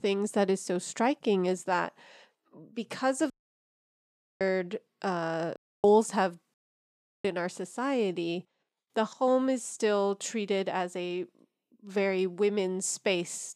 that is so striking is that because of gendered uh, roles have in our society, the home is still treated as a very women's space